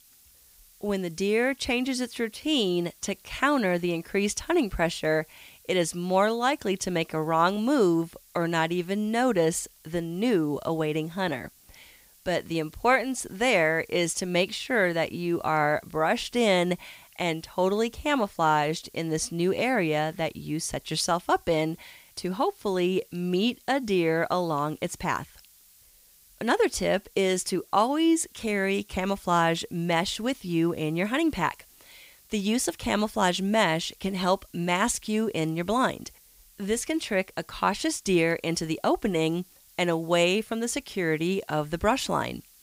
When the deer changes its routine to counter the increased hunting pressure, it is more likely to make a wrong move or not even notice the new awaiting hunter. But the importance there is to make sure that you are brushed in and totally camouflaged in this new area that you set yourself up in to hopefully meet a deer along its path. Another tip is to always carry camouflage mesh with you in your hunting pack. The use of camouflage mesh can help mask you in your blind. This can trick a cautious deer into the opening and away from the security of the brush line.